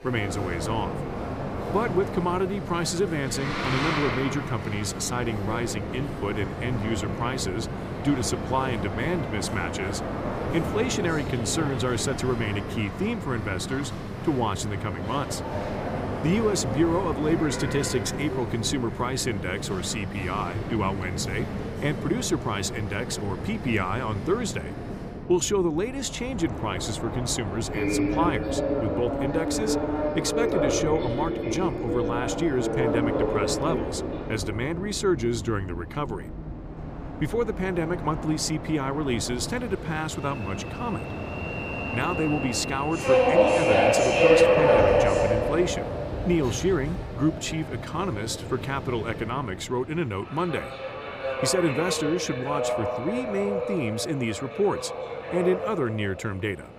remains a ways off. But with commodity prices advancing and a number of major companies citing rising input and end user prices due to supply and demand mismatches, inflationary concerns are set to remain a key theme for investors to watch in the coming months. The U.S. Bureau of Labor Statistics April Consumer Price Index, or CPI, due out Wednesday, and Producer Price Index, or PPI, on Thursday, will show the latest change in prices for consumers and suppliers. With both indexes expected to show a marked jump over last year's pandemic depressed levels as demand resurges during the recovery. Before the pandemic, monthly CPI releases tended to pass without much comment. Now they will be scoured for any evidence of a post pandemic jump in inflation. Neil Shearing, Group Chief Economist for Capital Economics, wrote in a note Monday. He said investors should watch for three main themes in these reports and in other near term data.